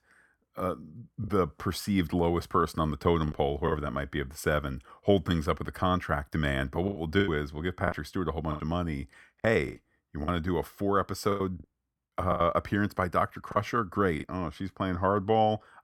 the perceived lowest person on the totem pole whoever that might be of the seven hold things up with a contract demand but what we'll do is we'll give patrick stewart a whole bunch of money hey you want to do a four episode uh, appearance by dr crusher great oh she's playing hardball